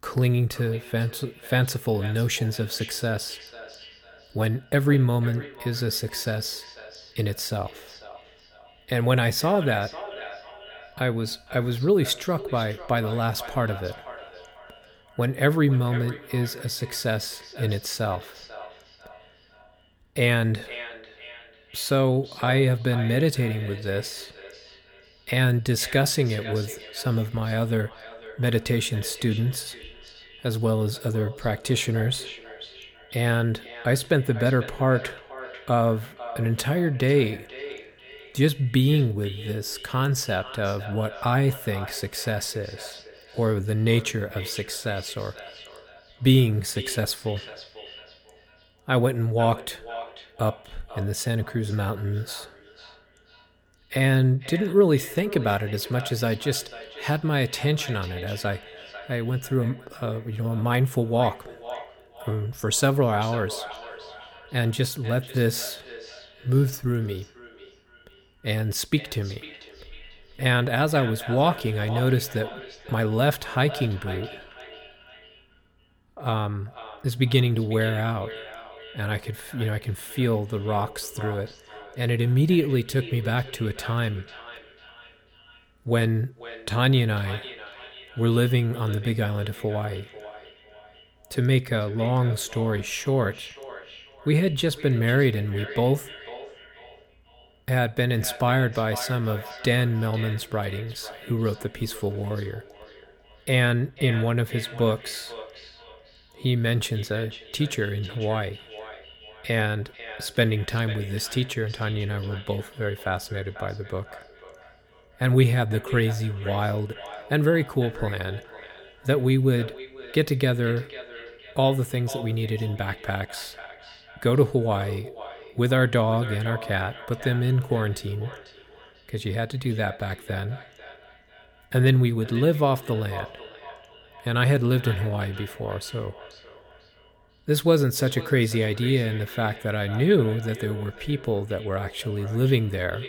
clinging to fanc- fanciful notions of success when every moment is a success in itself and when i saw that i was i was really struck by, by the last part of it when every moment is a success in itself and so i have been meditating with this and discussing it with some of my other Meditation students, as well as other practitioners. And I spent the better part of an entire day just being with this concept of what I think success is, or the nature of success, or being successful. I went and walked up in the Santa Cruz Mountains and didn't really think about it as much as I just. Had my attention on it as I, I went through a, a you know a mindful walk, for several hours, and just let this move through me. And speak to me, and as I was walking, I noticed that my left hiking boot um, is beginning to wear out, and I could you know I can feel the rocks through it, and it immediately took me back to a time when. Tanya and I were living on the Big Island of Hawaii. To make a long story short, we had just been married and we both had been inspired by some of Dan Melman's writings, who wrote The Peaceful Warrior. And in one of his books, he mentions a teacher in Hawaii and spending time with this teacher. And Tanya and I were both very fascinated by the book and we had the crazy wild and very cool plan that we would get together all the things that we needed in backpacks go to hawaii with our dog and our cat put them in quarantine cuz you had to do that back then and then we would live off the land and i had lived in hawaii before so this wasn't such a crazy idea in the fact that i knew that there were people that were actually living there